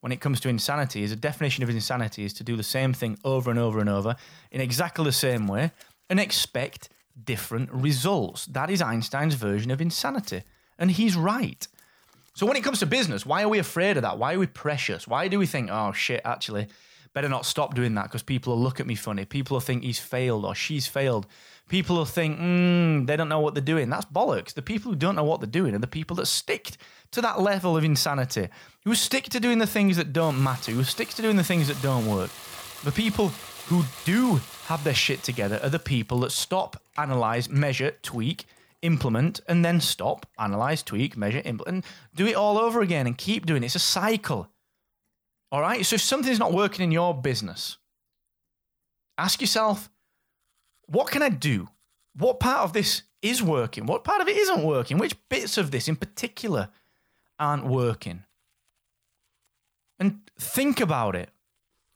when it comes to insanity is a definition of insanity is to do the same thing over and over and over in exactly the same way and expect different results. That is Einstein's version of insanity. And he's right. So when it comes to business, why are we afraid of that? Why are we precious? Why do we think, oh shit, actually, better not stop doing that because people will look at me funny. People will think he's failed or she's failed. People will think, mm, they don't know what they're doing. That's bollocks. The people who don't know what they're doing are the people that stick to that level of insanity. who stick to doing the things that don't matter. who stick to doing the things that don't work. The people who do have their shit together are the people that stop, analyze, measure, tweak implement and then stop, analyze, tweak, measure, implement. Do it all over again and keep doing it. It's a cycle. All right? So if something's not working in your business, ask yourself, what can I do? What part of this is working? What part of it isn't working? Which bits of this in particular aren't working? And think about it.